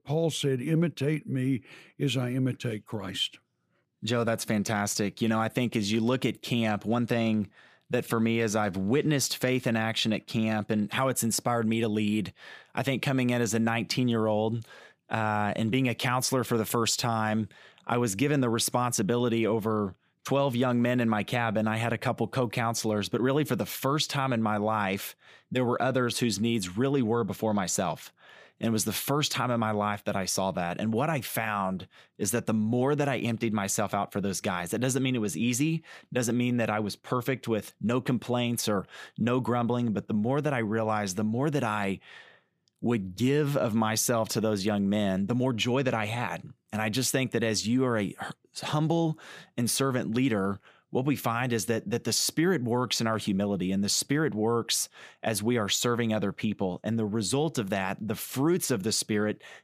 Paul said imitate me as I imitate Christ. Joe that's fantastic. You know, I think as you look at camp one thing that for me is, I've witnessed faith in action at camp and how it's inspired me to lead. I think coming in as a 19 year old uh, and being a counselor for the first time, I was given the responsibility over 12 young men in my cabin. I had a couple co counselors, but really for the first time in my life, there were others whose needs really were before myself. And it was the first time in my life that I saw that. And what I found is that the more that I emptied myself out for those guys, that doesn't mean it was easy. It doesn't mean that I was perfect with no complaints or no grumbling, but the more that I realized, the more that I would give of myself to those young men, the more joy that I had. And I just think that as you are a humble and servant leader, what we find is that, that the Spirit works in our humility and the Spirit works as we are serving other people. And the result of that, the fruits of the Spirit,